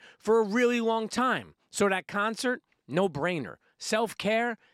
for a really long time so that concert no-brainer self-care